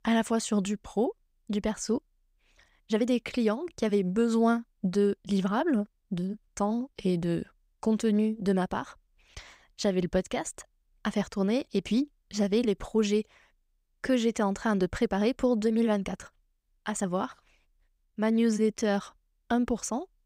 à la fois sur du pro, du perso, j'avais des clients qui avaient besoin de livrables, de temps et de contenu de ma part. J'avais le podcast à faire tourner et puis j'avais les projets que j'étais en train de préparer pour 2024, à savoir ma newsletter